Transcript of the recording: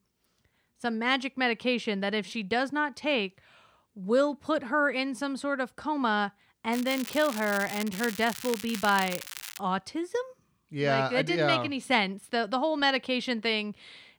some magic medication that if she does not take will put her in some sort of coma and then kill her and her death will be by autism. Yeah. Like, it I, didn't yeah. make any sense. The the whole medication thing